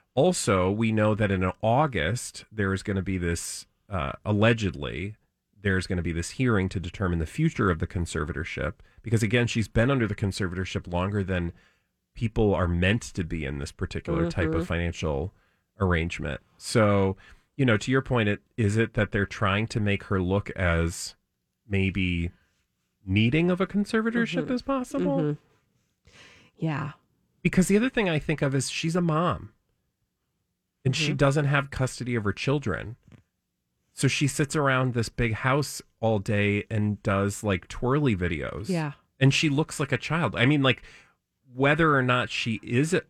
also we know that in August there is going to be this uh, allegedly. There's going to be this hearing to determine the future of the conservatorship. Because again, she's been under the conservatorship longer than people are meant to be in this particular mm-hmm. type of financial arrangement. So, you know, to your point, it, is it that they're trying to make her look as maybe needing of a conservatorship mm-hmm. as possible? Mm-hmm. Yeah. Because the other thing I think of is she's a mom and mm-hmm. she doesn't have custody of her children. So she sits around this big house all day and does like twirly videos. Yeah. And she looks like a child. I mean, like, whether or not she is